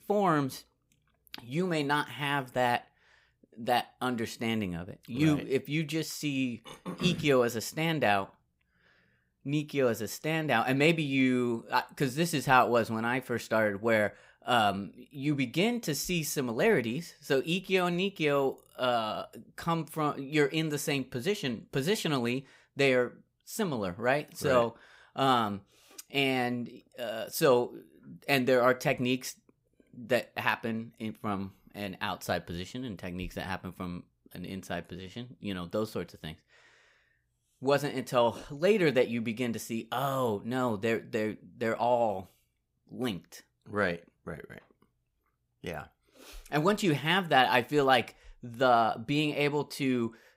forms, you may not have that, that understanding of it. You, right. if you just see Ikkyo as a standout, Nikio as a standout, and maybe you, cause this is how it was when I first started where, um, you begin to see similarities. So Ikkyo and Nikkyo uh, come from, you're in the same position positionally. They are similar, right? right. So, um, and uh, so, and there are techniques that happen in, from an outside position, and techniques that happen from an inside position. You know those sorts of things. Wasn't until later that you begin to see, oh no, they're they're they're all linked. Right, right, right. Yeah, and once you have that, I feel like the being able to